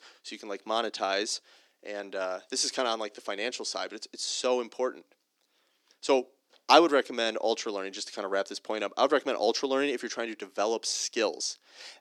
so you can like monetize. And uh, this is kind of on like the financial side, but it's, it's so important. So, I would recommend ultra learning just to kind of wrap this point up. I would recommend ultra learning if you're trying to develop skills.